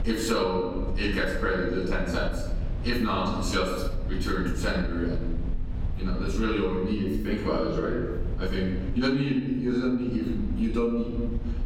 If so, it gets credited ten sets. If not, it's just returned to sender and you know that's really all you need if you think about it, right? I think. You don't need you don't need even you don't need